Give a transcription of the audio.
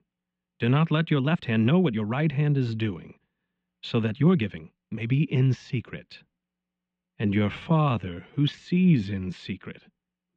do not let your left hand know what your right hand is doing, so that your giving may be in secret. And your Father who sees in secret